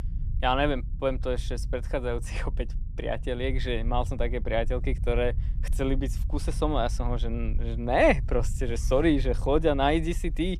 ja neviem, poviem to ešte z predchádzajúcich opäť Priateliek, že mal som také priateľky, ktoré chceli byť v kuse so a ja som ho, že, že ne, proste, že sorry, že chodia, nájdi si ty